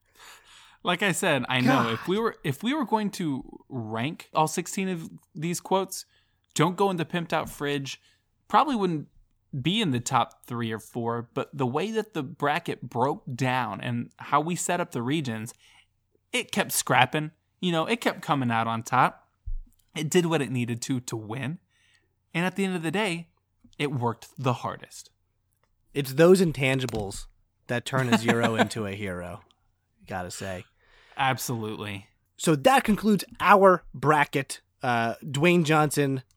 Like I said, I God. know if we were if we were going to rank all 16 of these quotes, don't go in the pimped out fridge probably wouldn't be in the top three or four, but the way that the bracket broke down and how we set up the regions, it kept scrapping, you know it kept coming out on top, it did what it needed to to win, and at the end of the day, it worked the hardest. It's those intangibles that turn a zero into a hero. you gotta say absolutely, so that concludes our bracket uh dwayne Johnson,